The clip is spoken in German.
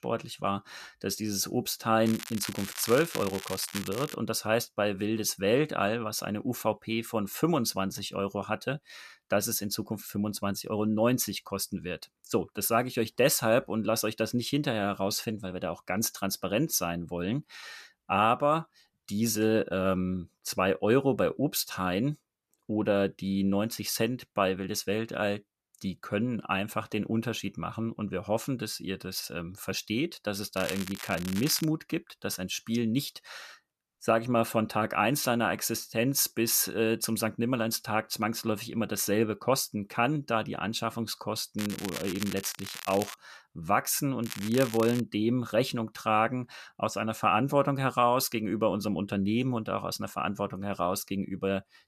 war, dass dieses Obsthein in Zukunft 12 Euro kosten wird. Und das heißt bei Wildes Weltall, was eine UVP von 25 Euro hatte, dass es in Zukunft 25,90 Euro kosten wird. So, das sage ich euch deshalb und lasse euch das nicht hinterher herausfinden, weil wir da auch ganz transparent sein wollen. Aber diese 2 ähm, Euro bei Obsthain oder die 90 Cent bei Wildes Weltall, die können einfach den Unterschied machen. Und wir hoffen, dass ihr das ähm, versteht, dass es da irgendwie keinen Missmut gibt, dass ein Spiel nicht sage ich mal von tag eins seiner existenz bis äh, zum sankt nimmerleins tag zwangsläufig immer dasselbe kosten kann da die anschaffungskosten eben letztlich auch wachsen und wir wollen dem rechnung tragen aus einer verantwortung heraus gegenüber unserem unternehmen und auch aus einer verantwortung heraus gegenüber